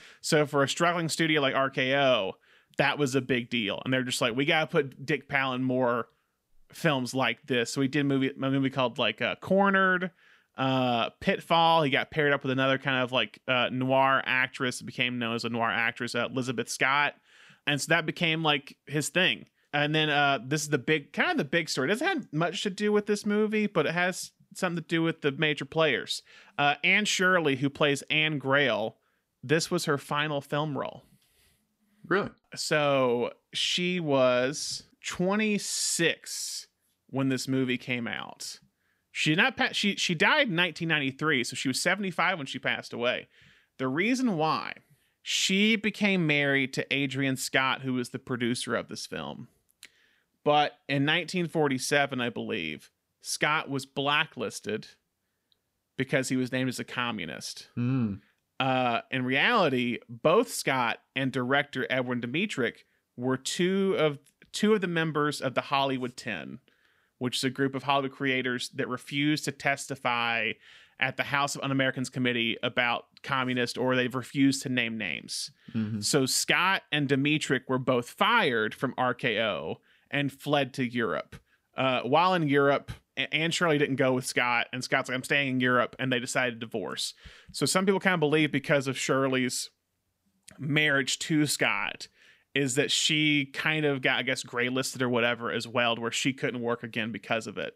so for a struggling studio like rko that was a big deal, and they're just like, we gotta put Dick Palin more films like this. So we did a movie a movie called like uh, Cornered, uh, Pitfall. He got paired up with another kind of like uh, noir actress, became known as a noir actress, uh, Elizabeth Scott, and so that became like his thing. And then uh, this is the big kind of the big story. It Doesn't have much to do with this movie, but it has something to do with the major players. Uh, Anne Shirley, who plays Anne Grail, this was her final film role. Really? So she was 26 when this movie came out. She did not pa- she she died in 1993, so she was 75 when she passed away. The reason why she became married to Adrian Scott who was the producer of this film. But in 1947, I believe, Scott was blacklisted because he was named as a communist. Mm-hmm. Uh, in reality, both Scott and director Edwin Dimitrik were two of two of the members of the Hollywood Ten, which is a group of Hollywood creators that refused to testify at the House of Un Americans Committee about communist or they've refused to name names. Mm-hmm. So Scott and Demetric were both fired from RKO and fled to Europe. Uh, while in Europe, and Shirley didn't go with Scott, and Scott's like I'm staying in Europe, and they decided to divorce. So some people kind of believe because of Shirley's marriage to Scott is that she kind of got I guess gray listed or whatever as well, where she couldn't work again because of it.